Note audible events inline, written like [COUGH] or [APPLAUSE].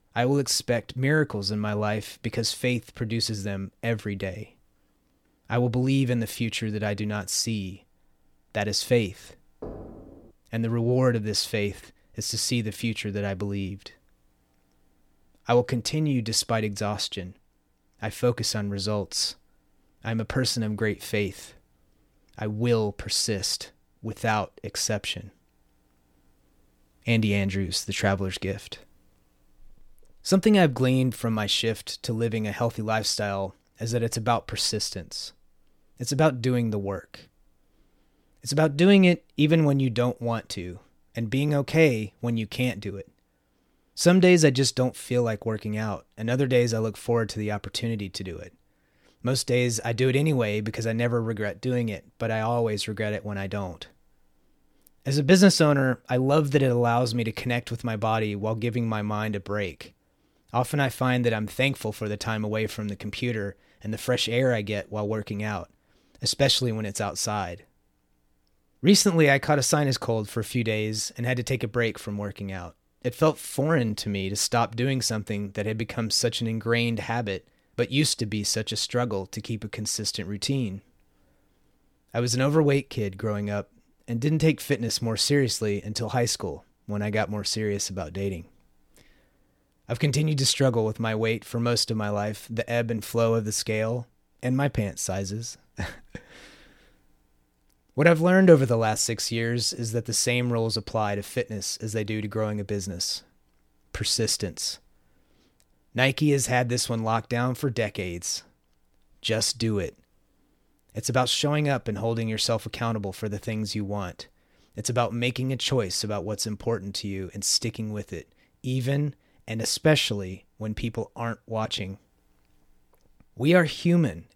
I will expect miracles in my life because faith produces them every day. I will believe in the future that I do not see. That is faith. And the reward of this faith is to see the future that I believed. I will continue despite exhaustion. I focus on results. I am a person of great faith. I will persist without exception. Andy Andrews, The Traveler's Gift. Something I've gleaned from my shift to living a healthy lifestyle is that it's about persistence. It's about doing the work. It's about doing it even when you don't want to and being okay when you can't do it. Some days I just don't feel like working out and other days I look forward to the opportunity to do it. Most days I do it anyway because I never regret doing it, but I always regret it when I don't. As a business owner, I love that it allows me to connect with my body while giving my mind a break. Often I find that I'm thankful for the time away from the computer and the fresh air I get while working out, especially when it's outside. Recently, I caught a sinus cold for a few days and had to take a break from working out. It felt foreign to me to stop doing something that had become such an ingrained habit but used to be such a struggle to keep a consistent routine. I was an overweight kid growing up and didn't take fitness more seriously until high school, when I got more serious about dating. I've continued to struggle with my weight for most of my life, the ebb and flow of the scale, and my pants sizes. [LAUGHS] what I've learned over the last six years is that the same rules apply to fitness as they do to growing a business persistence. Nike has had this one locked down for decades. Just do it. It's about showing up and holding yourself accountable for the things you want. It's about making a choice about what's important to you and sticking with it, even. And especially when people aren't watching. We are human